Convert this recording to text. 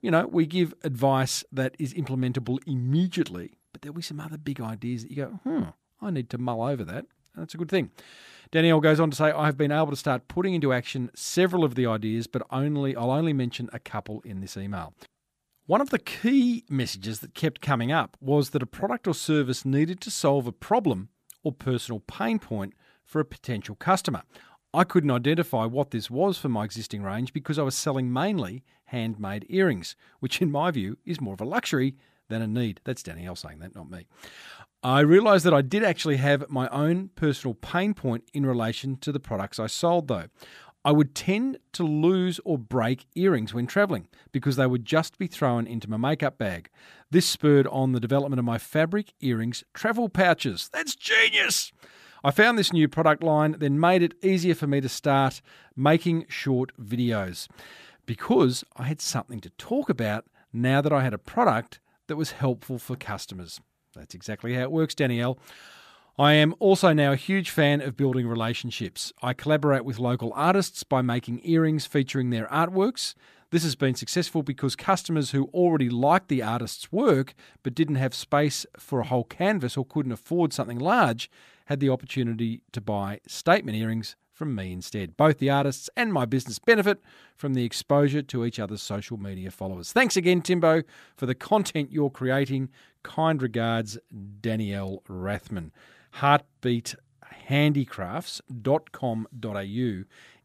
You know, we give advice that is implementable immediately, but there'll be some other big ideas that you go, hmm. I need to mull over that. That's a good thing. Danielle goes on to say, I have been able to start putting into action several of the ideas, but only I'll only mention a couple in this email. One of the key messages that kept coming up was that a product or service needed to solve a problem or personal pain point for a potential customer. I couldn't identify what this was for my existing range because I was selling mainly handmade earrings, which, in my view, is more of a luxury than a need. That's Danielle saying that, not me. I realized that I did actually have my own personal pain point in relation to the products I sold, though. I would tend to lose or break earrings when traveling because they would just be thrown into my makeup bag. This spurred on the development of my fabric earrings travel pouches. That's genius! I found this new product line, then made it easier for me to start making short videos because I had something to talk about now that I had a product that was helpful for customers. That's exactly how it works, Danielle. I am also now a huge fan of building relationships. I collaborate with local artists by making earrings featuring their artworks. This has been successful because customers who already liked the artist's work but didn't have space for a whole canvas or couldn't afford something large had the opportunity to buy statement earrings. From me instead. Both the artists and my business benefit from the exposure to each other's social media followers. Thanks again, Timbo, for the content you're creating. Kind regards, Danielle Rathman. Heartbeathandicrafts.com.au